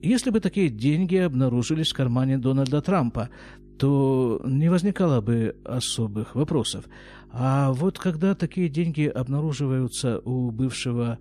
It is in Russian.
Если бы такие деньги обнаружились в кармане Дональда Трампа то не возникало бы особых вопросов. А вот когда такие деньги обнаруживаются у бывшего